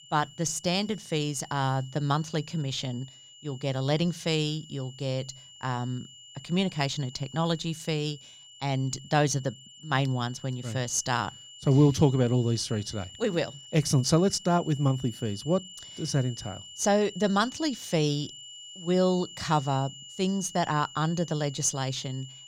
But the standard fees are the monthly commission. You'll get a letting fee, you'll get um, a communication and technology fee, and those are the main ones when you right. first start. So we'll talk about all these three today. We will. Excellent. So let's start with monthly fees. What does that entail? So the monthly fee will cover things that are under the legislation